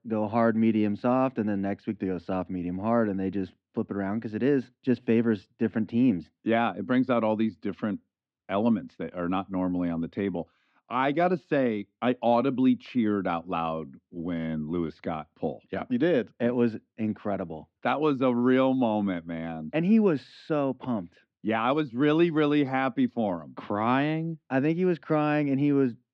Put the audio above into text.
go hard medium soft and then next week they go soft medium hard and they just flip it around because it is just favors different teams yeah it brings out all these different elements that are not normally on the table I gotta say, I audibly cheered out loud when Lewis got pulled. Yeah, you did. It was incredible. That was a real moment, man. And he was so pumped. Yeah, I was really, really happy for him. Crying? I think he was crying, and he was